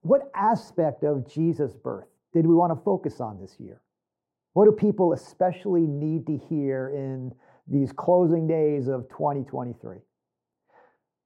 what aspect of Jesus' birth did we want to focus on this year? What do people especially need to hear in these closing days of